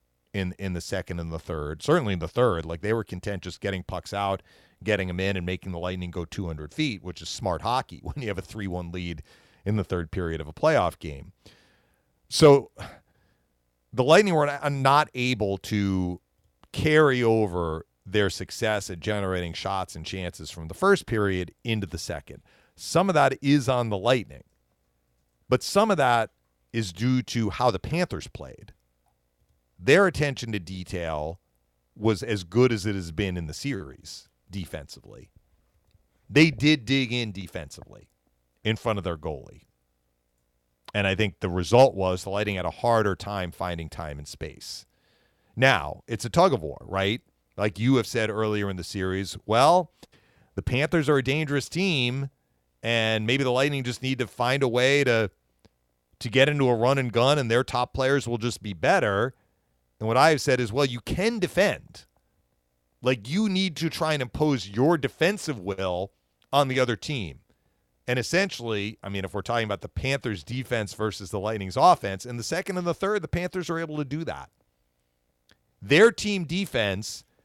in in the second and the third. Certainly in the third, like they were content just getting pucks out, getting them in and making the Lightning go 200 feet, which is smart hockey when you have a 3-1 lead in the third period of a playoff game. So the Lightning weren't able to carry over their success at generating shots and chances from the first period into the second. Some of that is on the Lightning, but some of that is due to how the Panthers played. Their attention to detail was as good as it has been in the series defensively. They did dig in defensively in front of their goalie. And I think the result was the Lightning had a harder time finding time and space. Now it's a tug of war, right? like you have said earlier in the series well the panthers are a dangerous team and maybe the lightning just need to find a way to to get into a run and gun and their top players will just be better and what i have said is well you can defend like you need to try and impose your defensive will on the other team and essentially i mean if we're talking about the panthers defense versus the lightning's offense in the second and the third the panthers are able to do that their team defense